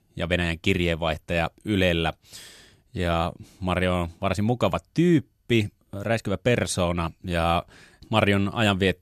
ja Venäjän kirjeenvaihtaja Ylellä. Ja Marjo on varsin mukava tyyppi, räiskyvä persona ja Marjon